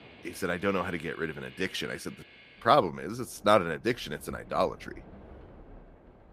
he said, I don't know how to get rid of an addiction. I said, The problem is, it's not an addiction, it's an idolatry.